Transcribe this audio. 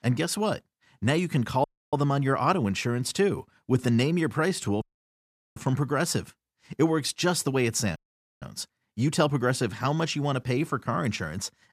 And guess what? Now you can call them on your auto insurance too with the Name Your Price tool from Progressive. It works just the way it sounds. You tell Progressive how much you want to pay for car insurance,